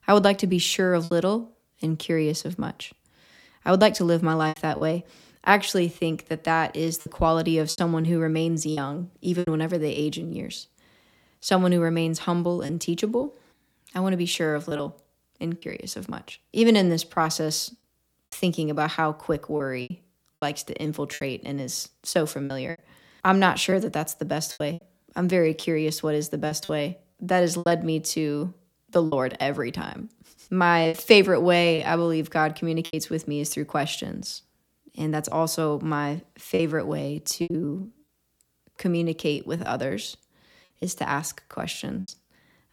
i would like to be sure of little and curious of much i would like to live my life that way I actually think that that is the quality of someone who remains young, even whenever they age in years. Someone who remains humble and teachable. I want to be sure of little and curious of much. Even in this process, thinking about how quick worry likes to infiltrate and is so familiar, I'm not sure that that's the best way. I'm very curious what is the best way. That has led me to the Lord every time. My favorite way I believe God communicates with me is through questions and that's also my favorite way to communicate with others is to ask questions.